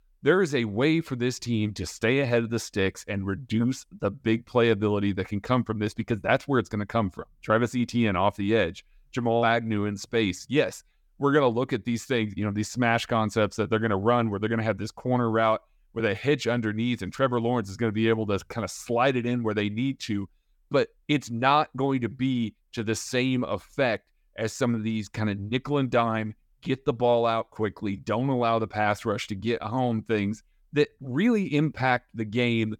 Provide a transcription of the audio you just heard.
There is a way for this team to stay ahead of the sticks and reduce the big playability that can come from this because that's where it's going to come from. Travis Etienne off the edge, Jamal Agnew in space. Yes, we're going to look at these things, you know, these smash concepts that they're going to run where they're going to have this corner route with a hitch underneath, and Trevor Lawrence is going to be able to kind of slide it in where they need to. But it's not going to be to the same effect as some of these kind of nickel and dime, get the ball out quickly, don't allow the pass rush to get home things that really impact the game